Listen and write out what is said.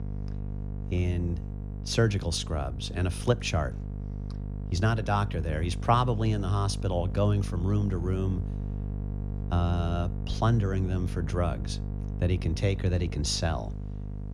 in surgical scrubs and a flip chart. He's not a doctor there. He's probably in the hospital going from room to room, uh, plundering them for drugs that he can take or that he can sell.